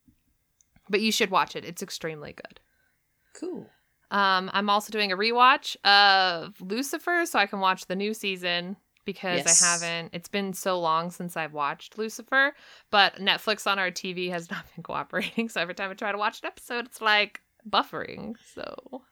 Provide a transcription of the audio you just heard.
but you should watch it it's extremely good cool um, i'm also doing a rewatch of lucifer so i can watch the new season because yes. i haven't it's been so long since i've watched lucifer but netflix on our tv has not been cooperating so every time i try to watch an episode it's like buffering so